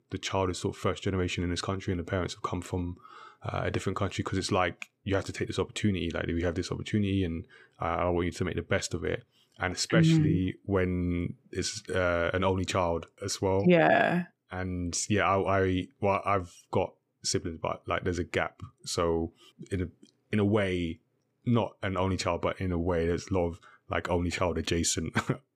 the child is sort of first generation in this country and the parents have come from uh, a different country because it's like you have to take this opportunity like we have this opportunity and uh, I want you to make the best of it. And especially mm-hmm. when it's uh, an only child as well. Yeah. And yeah, I, I well, I've got siblings, but like there's a gap, so in a in a way, not an only child, but in a way, there's a lot of like only child adjacent